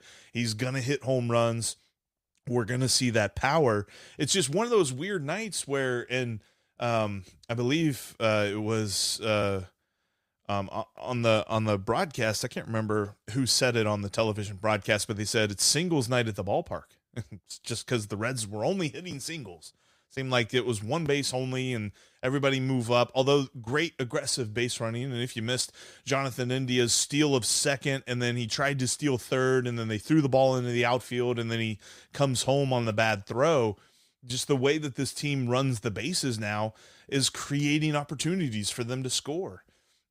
he's gonna hit home runs. we're gonna see that power. It's just one of those weird nights where and um, I believe uh, it was uh, um, on the on the broadcast I can't remember who said it on the television broadcast but they said it's singles night at the ballpark it's just because the Reds were only hitting singles. Seemed like it was one base only and everybody move up, although great aggressive base running. And if you missed Jonathan India's steal of second and then he tried to steal third and then they threw the ball into the outfield and then he comes home on the bad throw, just the way that this team runs the bases now is creating opportunities for them to score.